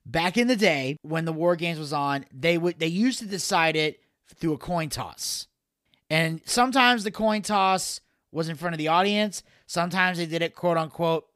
back in the day when the war games was on, they would they used to decide it through a coin toss, and sometimes the coin toss was in front of the audience, sometimes they did it quote unquote